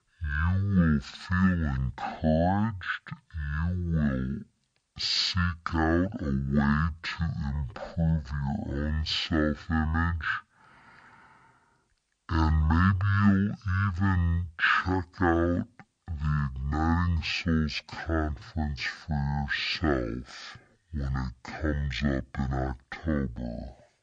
you will feel encouraged. You will seek out a way to improve your own self image. And maybe you'll even check out the Igniting Souls Conference for yourself when it comes up in October